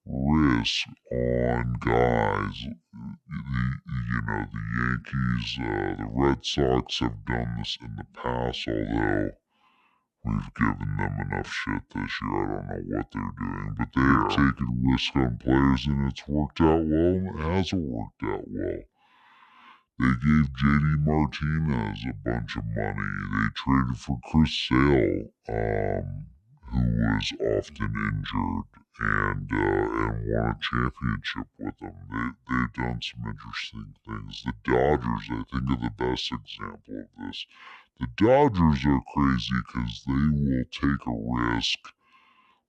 risk on guys. The, you know, the Yankees, uh, the Red Sox have done this in the past, although we've given them enough shit this year. I don't know what they're doing, but they yeah. have taken risk on players and it's worked out well and it hasn't worked out well. They gave JD Martinez a bunch of money. They traded for Chris Sale, um, who was often injured, and uh, and won a championship with them. They've done some interesting things. The Dodgers, I think, are the best example of this. The Dodgers are crazy because they will take a risk,